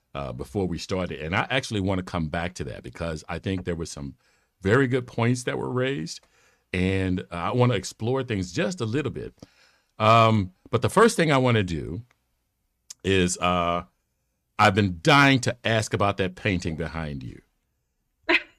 Uh, before we started and i actually want to come back to that because i think there were some very good points that were raised and uh, i want to explore things just a little bit um, but the first thing i want to do is uh, i've been dying to ask about that painting behind you